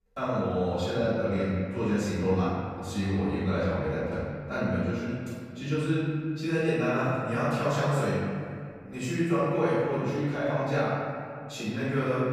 ，但我现在的连做这件事情都懒。我其以我严格来讲我没在喷，但你们就是，其实就是其实很简单啊，你要挑香水。你去专柜，或者你去开放价，请那个